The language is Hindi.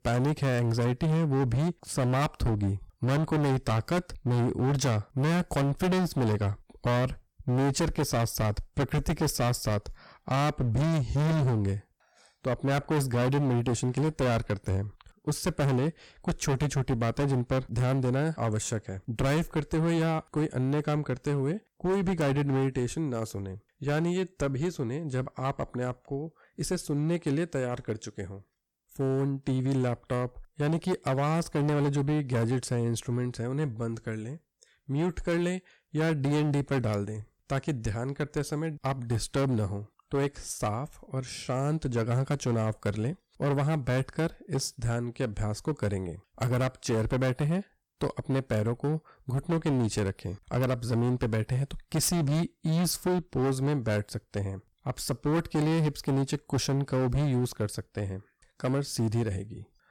पैनिक है एंगजाइटी है वो भी समाप्त होगी मन को नई ताकत नई ऊर्जा नया कॉन्फिडेंस मिलेगा और नेचर के साथ साथ प्रकृति के साथ साथ आप भी हील होंगे तो अपने आप को इस गाइडेड मेडिटेशन के लिए तैयार करते हैं उससे पहले कुछ छोटी छोटी बातें जिन पर ध्यान देना आवश्यक है ड्राइव करते हुए या कोई अन्य काम करते हुए कोई भी गाइडेड मेडिटेशन ना सुने यानी ये तभी सुने जब आप अपने आप को इसे सुनने के लिए तैयार कर चुके हों फोन टीवी लैपटॉप यानी कि आवाज़ करने वाले जो भी गैजेट्स हैं इंस्ट्रूमेंट्स हैं उन्हें बंद कर लें म्यूट कर लें या डी पर डाल दें ताकि ध्यान करते समय आप डिस्टर्ब ना हो तो एक साफ और शांत जगह का चुनाव कर लें और वहां बैठकर इस ध्यान के अभ्यास को करेंगे अगर आप चेयर पर बैठे हैं तो अपने पैरों को घुटनों के नीचे रखें अगर आप ज़मीन पर बैठे हैं तो किसी भी ईजफुल पोज में बैठ सकते हैं आप सपोर्ट के लिए हिप्स के नीचे कुशन को भी यूज़ कर सकते हैं कमर सीधी रहेगी